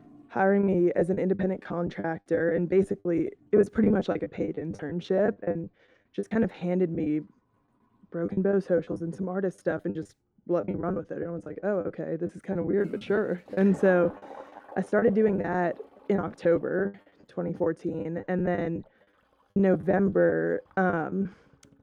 hiring me as an independent contractor. and basically, it was pretty much like a paid internship. and, just kind of handed me broken bow socials and some artist stuff and just let me run with it and i was like oh okay this is kind of weird but sure and so i started doing that in october 2014 and then november um,